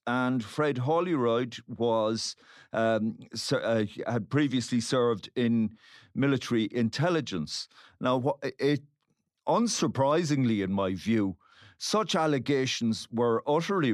and Fred Holyrood was um, ser- uh, had previously served in military intelligence. Now, what it, unsurprisingly, in my view, such allegations were utterly